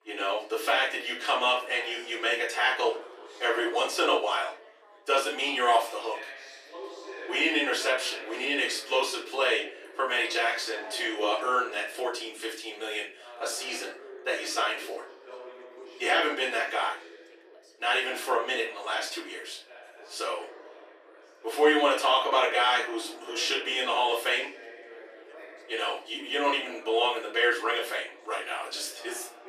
You know the fact that you come up and you you make a tackle every once in a while doesn't mean you're off the hook. we need an interception. we need an explosive play from eddie jackson to uh, earn that $14, 15 million a season that you signed for. you haven't been that guy, not even for a minute in the last two years. so before you want to talk about a guy who's, who should be in the hall of fame, you know, you, you don't even belong in the bears' ring of fame right now. It just,